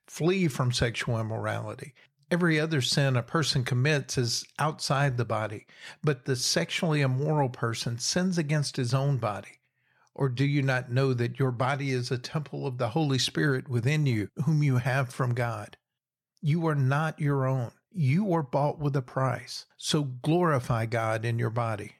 Flee from sexual immorality. Every other sin a person commits is outside the body, but the sexually immoral person sins against his own body. Or do you not know that your body is a temple of the Holy Spirit within you, whom you have from God? You are not your own. You are bought with a price. So glorify God in your body.